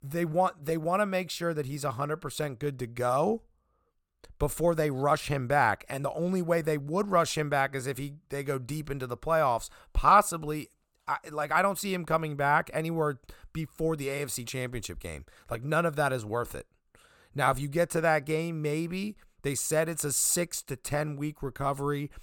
they want they want to make sure that he's 100% good to go before they rush him back and the only way they would rush him back is if he they go deep into the playoffs possibly Like, I don't see him coming back anywhere before the AFC Championship game. Like, none of that is worth it. Now, if you get to that game, maybe they said it's a six to 10 week recovery,